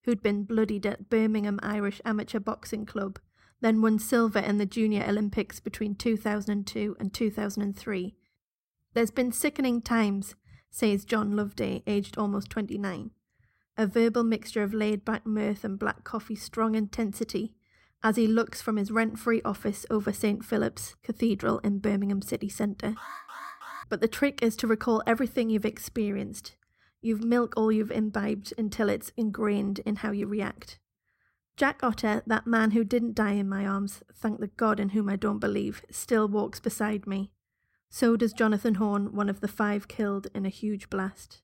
who'd been bloodied at Birmingham Irish Amateur Boxing Club, then won silver in the Junior Olympics between 2002 and 2003. There's been sickening times, says John Loveday, aged almost 29, a verbal mixture of laid back mirth and black coffee's strong intensity, as he looks from his rent free office over St. Philip's Cathedral in Birmingham city centre. But the trick is to recall everything you've experienced. You've milked all you've imbibed until it's ingrained in how you react. Jack Otter, that man who didn't die in my arms, thank the God in whom I don't believe, still walks beside me. So does Jonathan Horn, one of the five killed in a huge blast.